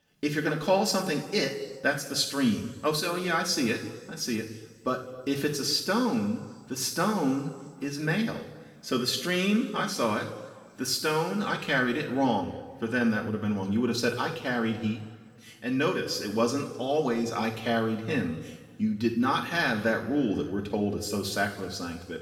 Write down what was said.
if you're going to call something it, that's the stream. Oh, so yeah, I see it, I see it. But if it's a stone, the stone is male. So the stream, I saw it. The stone, I carried it. Wrong. For them, that would have been wrong. You would have said, I carried he. And notice, it wasn't always, I carried him. You did not have that rule that we're told is so sacrosanct that